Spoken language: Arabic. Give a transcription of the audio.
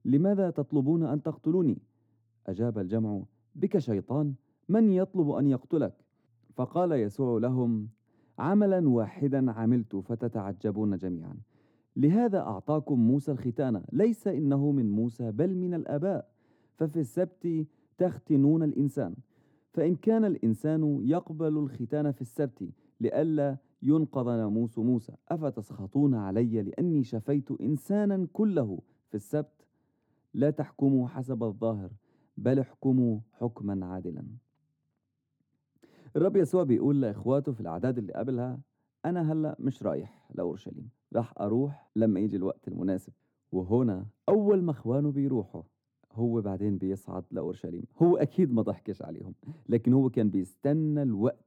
لماذا تطلبون ان تقتلوني اجاب الجمع بك شيطان من يطلب ان يقتلك فقال يسوع لهم عملا واحدا عملت فتتعجبون جميعا لهذا اعطاكم موسى الختانه ليس انه من موسى بل من الاباء ففي السبت تختنون الإنسان فإن كان الإنسان يقبل الختان في السبت لئلا ينقض ناموس موسى أفتسخطون علي لأني شفيت إنسانا كله في السبت لا تحكموا حسب الظاهر بل احكموا حكما عادلا الرب يسوع بيقول لإخواته في الأعداد اللي قبلها أنا هلأ مش رايح لأورشليم راح أروح لما يجي الوقت المناسب وهنا أول اخوانه بيروحوا. هو بعدين بيصعد لأورشليم، هو أكيد ما ضحكش عليهم، لكن هو كان بيستنى